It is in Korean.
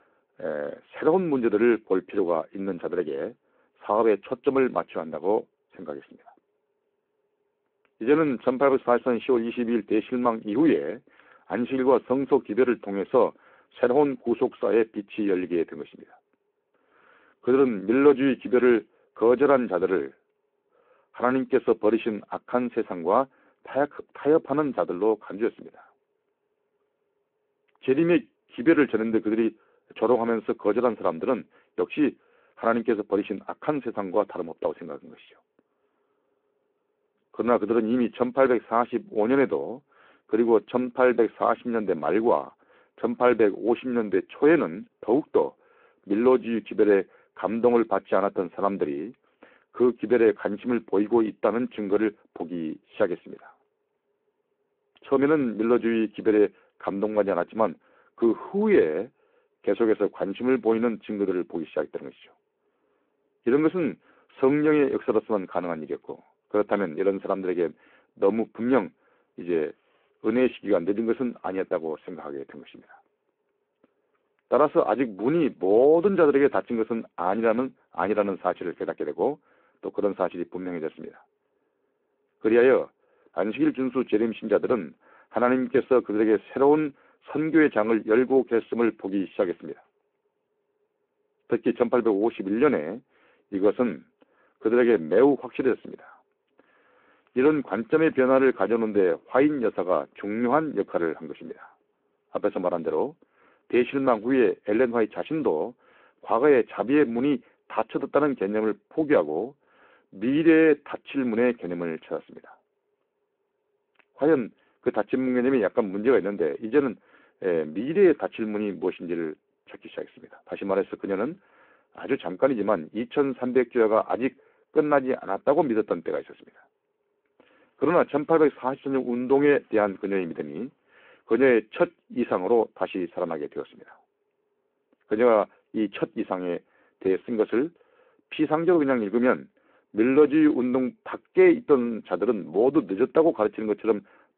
새로운 문제들을 볼 필요가 있는 자들에게. 사업에 초점을 맞춰야 한다고 생각했습니다. 이제는 1 8 4 3년 10월 22일 대실망 이후에 안식일과 성소 기별을 통해서 새로운 구속사의 빛이 열리게 된 것입니다. 그들은 밀러주의 기별을 거절한 자들을 하나님께서 버리신 악한 세상과 타약, 타협하는 자들로 간주했습니다. 재림의 기별을 전했는데 그들이 조롱하면서 거절한 사람들은 역시 하나님께서 버리신 악한 세상과 다름없다고 생각한 것이죠. 그러나 그들은 이미 1845년에도 그리고 1840년대 말과 1850년대 초에는 더욱더 밀러주의 기별에 감동을 받지 않았던 사람들이 그 기별에 관심을 보이고 있다는 증거를 보기 시작했습니다. 처음에는 밀러주의 기별에 감동받지 않았지만 그 후에 계속해서 관심을 보이는 증거들을 보기 시작했다는 것이죠. 이런 것은 성령의 역사로서만 가능한 일이었고 그렇다면 이런 사람들에게 너무 분명 이제 은혜의 시기가 늦은 것은 아니었다고 생각하게 된 것입니다. 따라서 아직 문이 모든 자들에게 닫힌 것은 아니라는, 아니라는 사실을 깨닫게 되고 또 그런 사실이 분명해졌습니다. 그리하여 안식일 준수 재림신자들은 하나님께서 그들에게 새로운 선교의 장을 열고 계심을 보기 시작했습니다. 특히 1851년에 이것은 그들에게 매우 확실해졌습니다. 이런 관점의 변화를 가져오는 데 화인 여사가 중요한 역할을 한 것입니다. 앞에서 말한대로 대실망 후에 엘렌 화이 자신도 과거의 자비의 문이 닫혔다는 개념을 포기하고 미래의 닫힐 문의 개념을 찾았습니다. 과연 그 닫힐 문 개념이 약간 문제가 있는데 이제는 미래의 닫힐 문이 무엇인지를 찾기 시작했습니다. 다시 말해서 그녀는 아주 잠깐이지만 2300주야가 아직 끝나지 않았다고 믿었던 때가 있었습니다. 그러나 1843년 운동에 대한 그녀의 믿음이 그녀의 첫 이상으로 다시 살아나게 되었습니다. 그녀가 이첫 이상에 대해 쓴 것을 피상적으로 그냥 읽으면 밀러지 운동 밖에 있던 자들은 모두 늦었다고 가르치는 것처럼